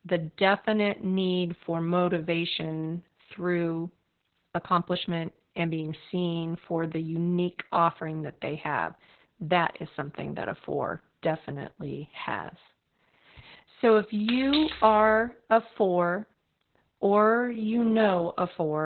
the definite need for motivation through. Accomplishment and being seen for the unique offering that they have. That is something that a four definitely has. So if you are a four or you know a